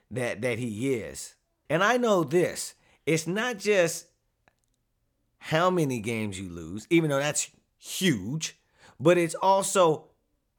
that that he is and I know this it's not just how many games you lose even though that's huge but it's also